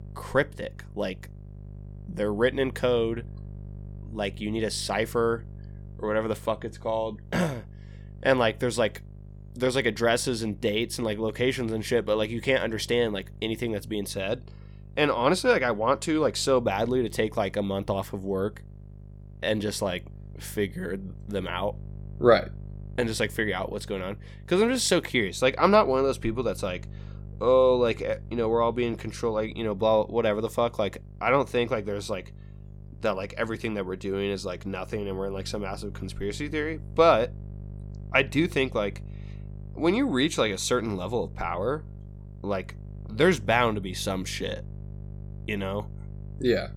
cryptic, like they're written in code, like you need a cipher or whatever the fuck it's called, and like there's like there's like addresses and dates and like locations and shit, but like you can't understand like anything that's being said. And honestly, like I want to like so badly to take like a month off of work and just like. Figure them out, right? And just like figure out what's going on because I'm just so curious. Like, I'm not one of those people that's like, oh, like, you know, we're all being controlled, like, you know, blah, whatever the fuck. Like, I don't think like there's like that, like, everything that we're doing is like nothing and we're in like some massive conspiracy theory. But I do think like when you reach like a certain level of power, like, there's bound to be some shit, you know? Yeah,